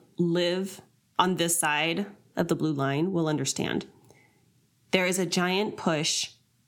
live on this side of the blue line will understand. There is a giant push